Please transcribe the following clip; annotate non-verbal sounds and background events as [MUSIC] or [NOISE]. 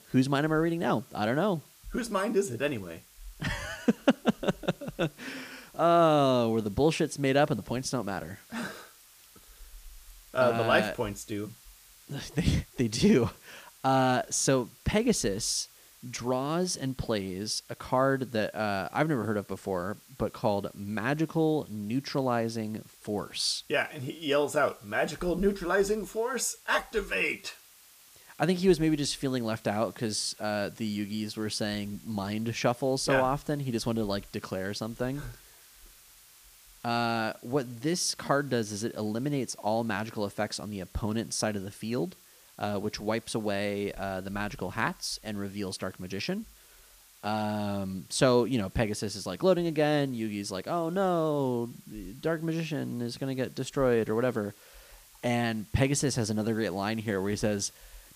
whose mind am I reading now? I don't know. Whose mind is it anyway? [LAUGHS] oh, where the bullshit's made up and the points don't matter. Uh, the life points do. Uh, they they do. Uh, so Pegasus draws and plays a card that uh, I've never heard of before, but called magical neutralizing force. Yeah, and he yells out, "Magical neutralizing force, activate!" I think he was maybe just feeling left out because uh, the yugis were saying mind shuffle so yeah. often. He just wanted to like declare something. [LAUGHS] Uh, what this card does is it eliminates all magical effects on the opponent's side of the field, uh, which wipes away uh, the magical hats and reveals Dark Magician. Um, so, you know, Pegasus is like loading again. Yugi's like, oh no, Dark Magician is going to get destroyed or whatever. And Pegasus has another great line here where he says,